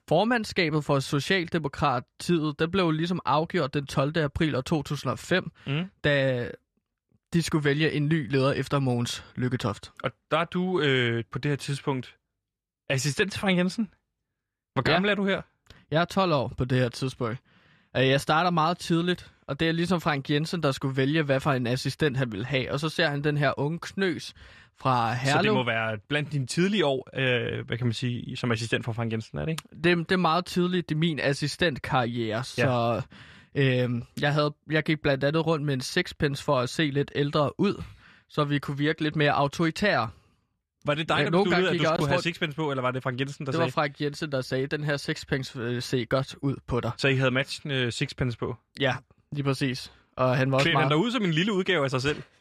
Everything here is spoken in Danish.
Formandskabet for Socialdemokratiet, den blev ligesom afgjort den 12. april 2005, mm. da de skulle vælge en ny leder efter Mogens Lykketoft. Og der er du øh, på det her tidspunkt assistent, Frank Jensen. Hvor gammel ja. er du her? Jeg er 12 år på det her tidspunkt. Jeg starter meget tidligt, og det er ligesom Frank Jensen, der skulle vælge, hvad for en assistent han vil have. Og så ser han den her unge knøs, fra så Det må være blandt dine tidlige år, øh, hvad kan man sige, som assistent for Frank Jensen, er det ikke? Det, det er meget tidligt i min assistentkarriere. Så ja. øh, jeg havde jeg gik blandt andet rundt med en sixpence for at se lidt ældre ud, så vi kunne virke lidt mere autoritære. Var det dig ja, der at du skulle have rundt... sixpence på, eller var det Frank Jensen der det sagde Det var Frank Jensen der sagde, den her sixpence ser godt ud på dig. Så jeg havde matchen øh, sixpence på. Ja, lige præcis. Og han var Klæd også meget... ud som en lille udgave af sig selv.